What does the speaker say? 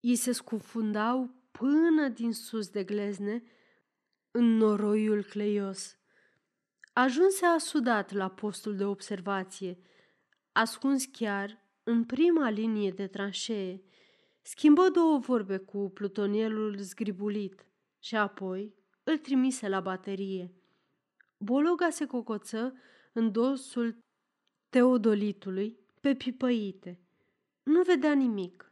ei se scufundau până din sus de glezne în noroiul cleios. Ajunse a sudat la postul de observație, ascuns chiar în prima linie de tranșee, schimbă două vorbe cu plutonielul zgribulit și apoi îl trimise la baterie. Bologa se cocoță în dosul teodolitului pe pipăite. Nu vedea nimic,